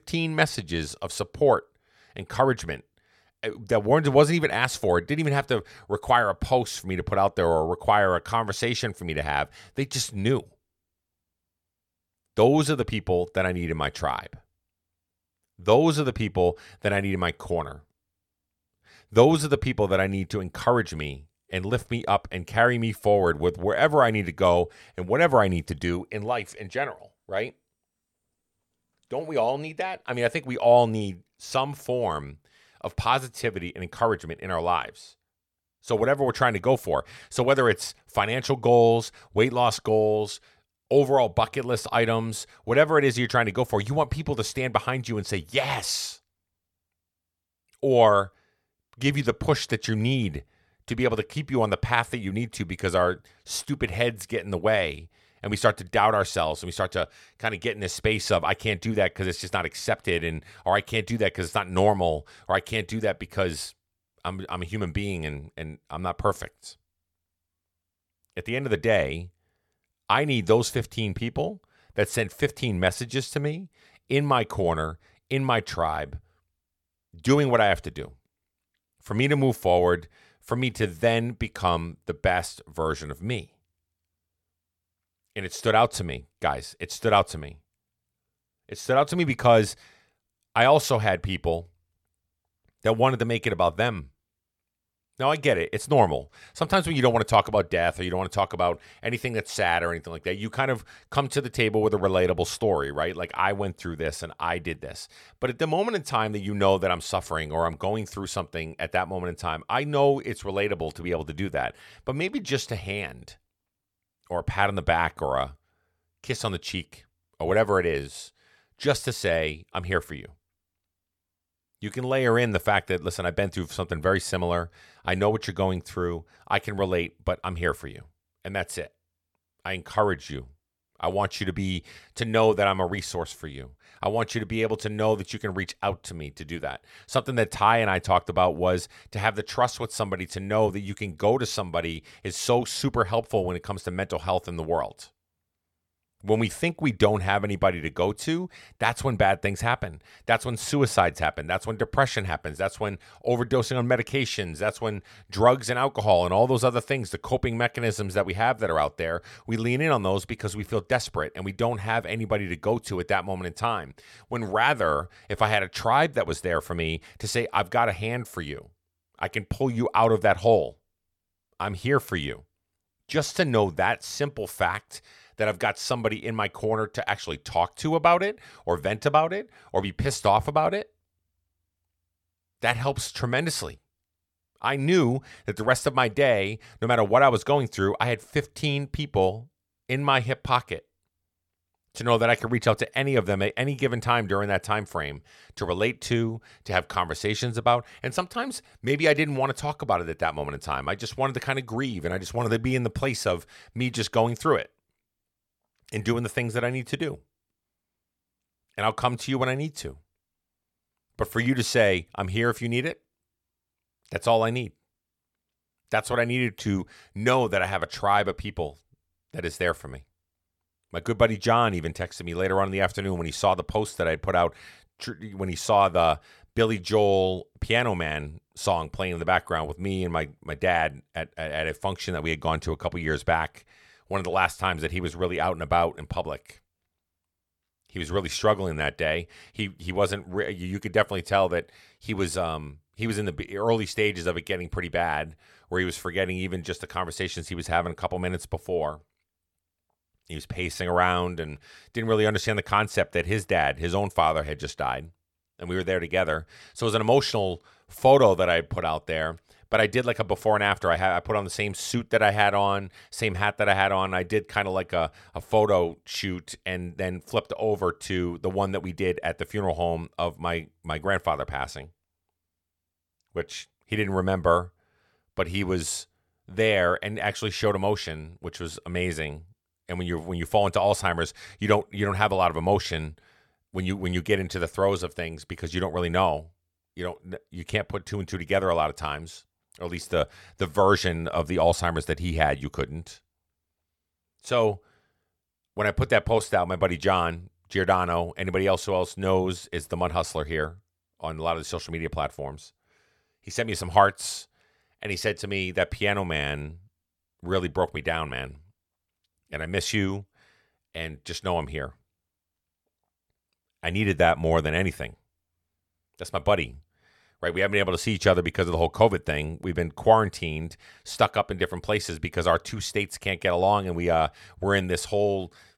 messages of support, encouragement. That wasn't even asked for. It didn't even have to require a post for me to put out there, or require a conversation for me to have. They just knew. Those are the people that I need in my tribe. Those are the people that I need in my corner. Those are the people that I need to encourage me. And lift me up and carry me forward with wherever I need to go and whatever I need to do in life in general, right? Don't we all need that? I mean, I think we all need some form of positivity and encouragement in our lives. So, whatever we're trying to go for, so whether it's financial goals, weight loss goals, overall bucket list items, whatever it is you're trying to go for, you want people to stand behind you and say, yes, or give you the push that you need to be able to keep you on the path that you need to because our stupid heads get in the way and we start to doubt ourselves and we start to kind of get in this space of I can't do that because it's just not accepted and or I can't do that because it's not normal or I can't do that because I'm I'm a human being and and I'm not perfect. At the end of the day, I need those 15 people that sent 15 messages to me in my corner in my tribe doing what I have to do. For me to move forward, for me to then become the best version of me. And it stood out to me, guys. It stood out to me. It stood out to me because I also had people that wanted to make it about them. Now, I get it. It's normal. Sometimes when you don't want to talk about death or you don't want to talk about anything that's sad or anything like that, you kind of come to the table with a relatable story, right? Like, I went through this and I did this. But at the moment in time that you know that I'm suffering or I'm going through something at that moment in time, I know it's relatable to be able to do that. But maybe just a hand or a pat on the back or a kiss on the cheek or whatever it is, just to say, I'm here for you. You can layer in the fact that listen I've been through something very similar. I know what you're going through. I can relate, but I'm here for you. And that's it. I encourage you. I want you to be to know that I'm a resource for you. I want you to be able to know that you can reach out to me to do that. Something that Ty and I talked about was to have the trust with somebody to know that you can go to somebody is so super helpful when it comes to mental health in the world. When we think we don't have anybody to go to, that's when bad things happen. That's when suicides happen. That's when depression happens. That's when overdosing on medications. That's when drugs and alcohol and all those other things, the coping mechanisms that we have that are out there, we lean in on those because we feel desperate and we don't have anybody to go to at that moment in time. When rather, if I had a tribe that was there for me to say, I've got a hand for you, I can pull you out of that hole, I'm here for you. Just to know that simple fact that I've got somebody in my corner to actually talk to about it or vent about it or be pissed off about it that helps tremendously i knew that the rest of my day no matter what i was going through i had 15 people in my hip pocket to know that i could reach out to any of them at any given time during that time frame to relate to to have conversations about and sometimes maybe i didn't want to talk about it at that moment in time i just wanted to kind of grieve and i just wanted to be in the place of me just going through it and doing the things that I need to do. And I'll come to you when I need to. But for you to say, I'm here if you need it, that's all I need. That's what I needed to know that I have a tribe of people that is there for me. My good buddy John even texted me later on in the afternoon when he saw the post that I put out, when he saw the Billy Joel Piano Man song playing in the background with me and my my dad at, at a function that we had gone to a couple years back one of the last times that he was really out and about in public. He was really struggling that day. He, he wasn't, re- you could definitely tell that he was, um, he was in the early stages of it getting pretty bad where he was forgetting even just the conversations he was having a couple minutes before. He was pacing around and didn't really understand the concept that his dad, his own father had just died and we were there together. So it was an emotional photo that I put out there. But I did like a before and after. I ha- I put on the same suit that I had on, same hat that I had on. I did kind of like a, a photo shoot, and then flipped over to the one that we did at the funeral home of my, my grandfather passing, which he didn't remember, but he was there and actually showed emotion, which was amazing. And when you when you fall into Alzheimer's, you don't you don't have a lot of emotion when you when you get into the throes of things because you don't really know, you don't you can't put two and two together a lot of times. Or at least the, the version of the Alzheimer's that he had, you couldn't. So when I put that post out, my buddy John, Giordano, anybody else who else knows is the mud hustler here on a lot of the social media platforms. He sent me some hearts and he said to me, That piano man really broke me down, man. And I miss you and just know I'm here. I needed that more than anything. That's my buddy. Right, we haven't been able to see each other because of the whole COVID thing. We've been quarantined, stuck up in different places because our two states can't get along, and we uh, we're in this whole